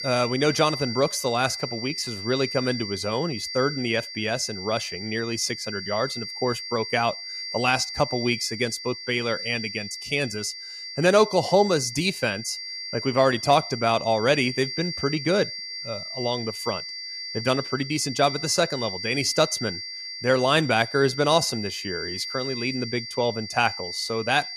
Uh, we know Jonathan Brooks, the last couple weeks, has really come into his own. He's third in the FBS in rushing, nearly 600 yards, and of course broke out the last couple weeks against both Baylor and against Kansas. And then Oklahoma's defense, like we've already talked about already, they've been pretty good uh, along the front. They've done a pretty decent job at the second level. Danny Stutzman their linebacker has been awesome this year he's currently leading the big 12 in tackles so that